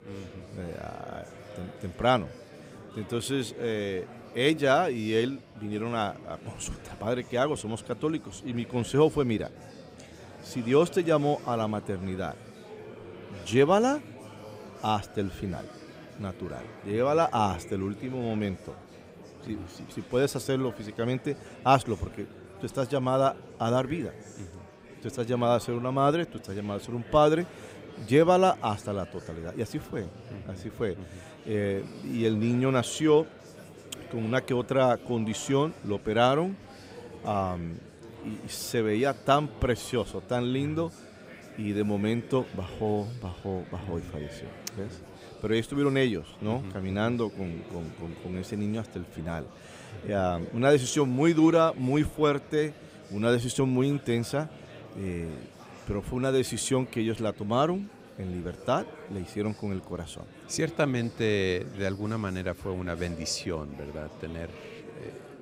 uh-huh. uh, tem- temprano. Entonces eh, ella y él vinieron a, a consultar, padre, ¿qué hago? Somos católicos. Y mi consejo fue, mira, si Dios te llamó a la maternidad, llévala hasta el final. Natural, llévala hasta el último momento. Si, uh-huh. si, si puedes hacerlo físicamente, hazlo porque tú estás llamada a dar vida. Uh-huh. Tú estás llamada a ser una madre, tú estás llamada a ser un padre. Llévala hasta la totalidad. Y así fue, uh-huh. así fue. Uh-huh. Eh, y el niño nació con una que otra condición, lo operaron um, y, y se veía tan precioso, tan lindo. Uh-huh. Y de momento bajó, bajó, bajó y falleció. ¿Ves? Okay. Pero ahí estuvieron ellos, ¿no? Uh-huh, Caminando uh-huh. Con, con, con ese niño hasta el final. Uh-huh. Uh, una decisión muy dura, muy fuerte, una decisión muy intensa, eh, pero fue una decisión que ellos la tomaron en libertad, le hicieron con el corazón. Ciertamente, de alguna manera fue una bendición, ¿verdad? Tener eh,